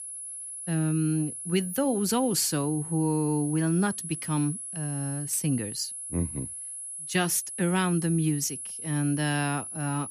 Um, with those also who will not become uh, singers mm-hmm. just around the music and uh,